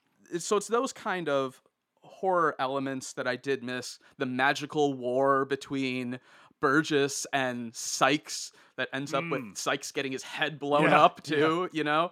it, so it's those kind of horror elements that i did miss the magical war between burgess and sykes that ends up mm. with sykes getting his head blown yeah. up too yeah. you know